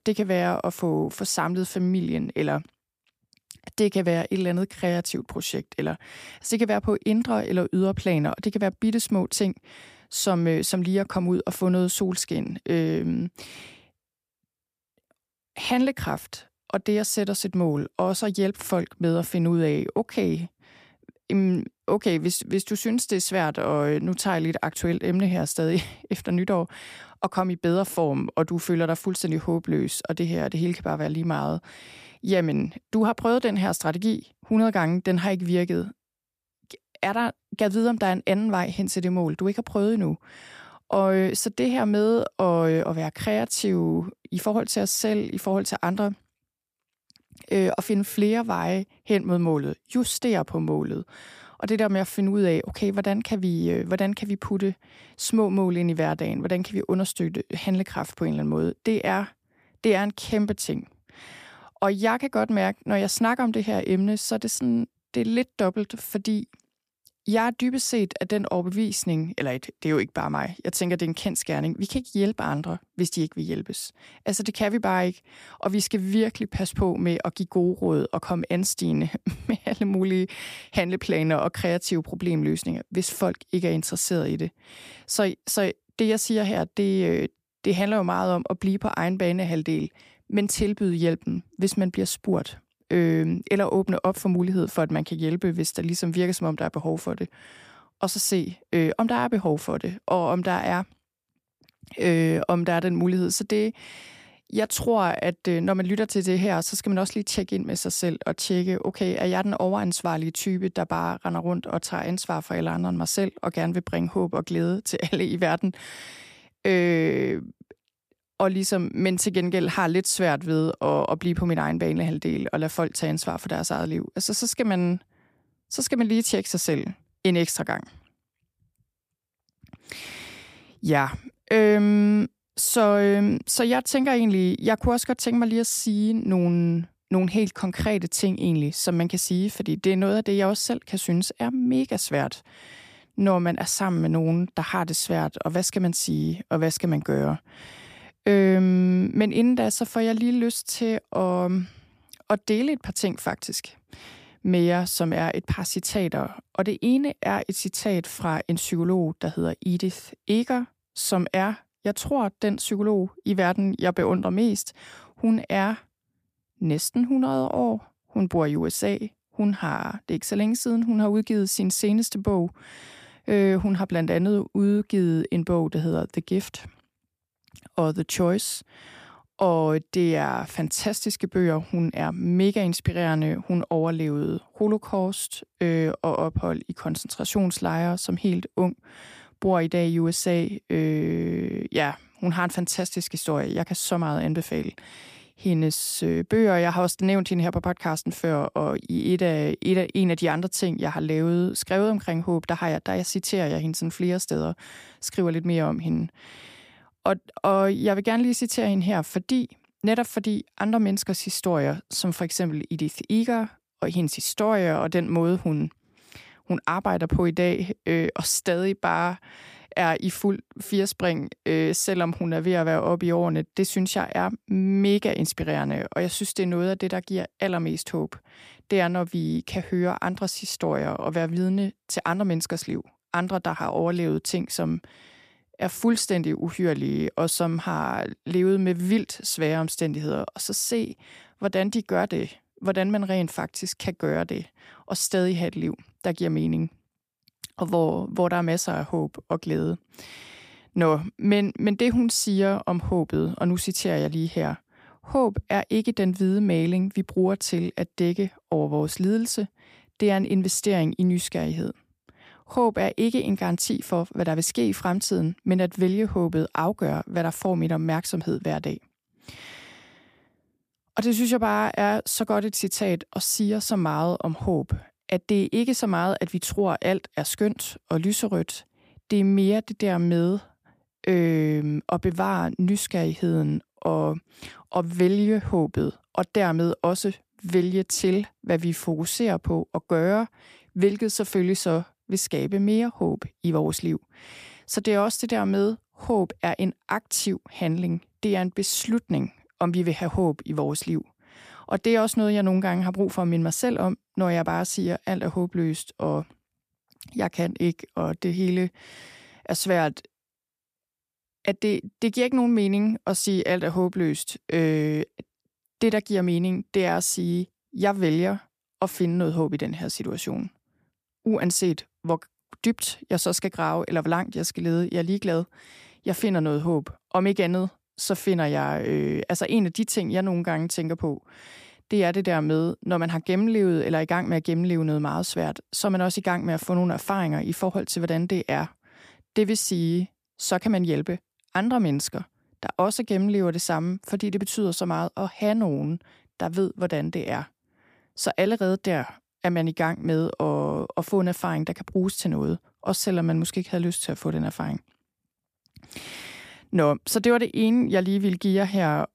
det kan være at få, få samlet familien. Eller det kan være et eller andet kreativt projekt. Så altså, det kan være på indre eller ydre planer. Og det kan være bittesmå ting, som, som lige er kommet ud og fundet solskin. Øhm, handlekraft og det at sætte os et mål, og så hjælpe folk med at finde ud af, okay, okay hvis, hvis du synes, det er svært, og nu tager jeg lidt aktuelt emne her stadig efter nytår, og komme i bedre form, og du føler dig fuldstændig håbløs, og det her, det hele kan bare være lige meget. Jamen, du har prøvet den her strategi 100 gange, den har ikke virket er der, vide, om der er en anden vej hen til det mål, du ikke har prøvet endnu. Og så det her med at, at være kreativ i forhold til os selv, i forhold til andre, og øh, finde flere veje hen mod målet, justere på målet. Og det der med at finde ud af, okay, hvordan kan vi, hvordan kan vi putte små mål ind i hverdagen, hvordan kan vi understøtte handlekraft på en eller anden måde, det er, det er en kæmpe ting. Og jeg kan godt mærke, når jeg snakker om det her emne, så er det sådan, det er lidt dobbelt, fordi jeg er dybest set af den overbevisning, eller det, det er jo ikke bare mig, jeg tænker, det er en kendskærning, Vi kan ikke hjælpe andre, hvis de ikke vil hjælpes. Altså, det kan vi bare ikke. Og vi skal virkelig passe på med at give gode råd og komme anstigende med alle mulige handleplaner og kreative problemløsninger, hvis folk ikke er interesseret i det. Så, så det, jeg siger her, det, det handler jo meget om at blive på egen banehalvdel, men tilbyde hjælpen, hvis man bliver spurgt, Øh, eller åbne op for mulighed for at man kan hjælpe hvis der ligesom virker som om der er behov for det. Og så se øh, om der er behov for det og om der er øh, om der er den mulighed, så det jeg tror at øh, når man lytter til det her, så skal man også lige tjekke ind med sig selv og tjekke okay, er jeg den overansvarlige type, der bare render rundt og tager ansvar for alle andre end mig selv og gerne vil bringe håb og glæde til alle i verden. Øh, og ligesom men til gengæld har lidt svært ved at, at blive på min egen banlede og lade folk tage ansvar for deres eget liv. Altså så skal man så skal man lige tjekke sig selv en ekstra gang. Ja, øhm, så, øhm, så jeg tænker egentlig, jeg kunne også godt tænke mig lige at sige nogle, nogle helt konkrete ting egentlig, som man kan sige, fordi det er noget af det jeg også selv kan synes er mega svært, når man er sammen med nogen der har det svært og hvad skal man sige og hvad skal man gøre? men inden da, så får jeg lige lyst til at, at, dele et par ting faktisk med jer, som er et par citater. Og det ene er et citat fra en psykolog, der hedder Edith Eger, som er, jeg tror, den psykolog i verden, jeg beundrer mest. Hun er næsten 100 år. Hun bor i USA. Hun har, det er ikke så længe siden, hun har udgivet sin seneste bog. Hun har blandt andet udgivet en bog, der hedder The Gift, og The Choice og det er fantastiske bøger hun er mega inspirerende hun overlevede Holocaust øh, og ophold i koncentrationslejre som helt ung bor i dag i USA øh, ja hun har en fantastisk historie jeg kan så meget anbefale hendes bøger jeg har også nævnt hende her på podcasten før og i et, af, et af, en af de andre ting jeg har lavet skrevet omkring håb, der har jeg der citerer jeg hende sådan flere steder skriver lidt mere om hende og, og jeg vil gerne lige citere hende her, fordi netop fordi andre menneskers historier, som for eksempel Edith Eger og hendes historier, og den måde, hun, hun arbejder på i dag, øh, og stadig bare er i fuld firespring, øh, selvom hun er ved at være oppe i årene, det synes jeg er mega inspirerende. Og jeg synes, det er noget af det, der giver allermest håb. Det er, når vi kan høre andres historier, og være vidne til andre menneskers liv. Andre, der har overlevet ting, som er fuldstændig uhyrlige, og som har levet med vildt svære omstændigheder, og så se, hvordan de gør det, hvordan man rent faktisk kan gøre det, og stadig have et liv, der giver mening, og hvor, hvor der er masser af håb og glæde. Nå, men, men det hun siger om håbet, og nu citerer jeg lige her, Håb er ikke den hvide maling, vi bruger til at dække over vores lidelse. Det er en investering i nysgerrighed. Håb er ikke en garanti for, hvad der vil ske i fremtiden, men at vælge håbet afgør, hvad der får min opmærksomhed hver dag. Og det synes jeg bare er så godt et citat og siger så meget om håb. At det er ikke så meget, at vi tror, at alt er skønt og lyserødt. Det er mere det der med øh, at bevare nysgerrigheden og, at vælge håbet. Og dermed også vælge til, hvad vi fokuserer på at gøre. Hvilket selvfølgelig så vil skabe mere håb i vores liv. Så det er også det der med, at håb er en aktiv handling. Det er en beslutning, om vi vil have håb i vores liv. Og det er også noget, jeg nogle gange har brug for at minde mig selv om, når jeg bare siger, at alt er håbløst, og jeg kan ikke, og det hele er svært. At det, det giver ikke nogen mening at sige, at alt er håbløst. Det, der giver mening, det er at sige, at jeg vælger at finde noget håb i den her situation uanset hvor dybt jeg så skal grave, eller hvor langt jeg skal lede, jeg er ligeglad. Jeg finder noget håb. Om ikke andet, så finder jeg... Øh, altså en af de ting, jeg nogle gange tænker på, det er det der med, når man har gennemlevet, eller er i gang med at gennemleve noget meget svært, så er man også i gang med at få nogle erfaringer i forhold til, hvordan det er. Det vil sige, så kan man hjælpe andre mennesker, der også gennemlever det samme, fordi det betyder så meget at have nogen, der ved, hvordan det er. Så allerede der er man i gang med at, at få en erfaring, der kan bruges til noget. Også selvom man måske ikke havde lyst til at få den erfaring. Nå, så det var det ene, jeg lige ville give jer her.